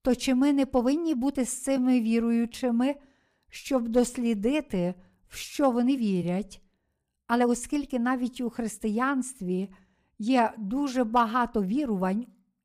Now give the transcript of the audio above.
то чи ми не повинні бути з цими віруючими, щоб дослідити, в що вони вірять? Але оскільки навіть у християнстві є дуже багато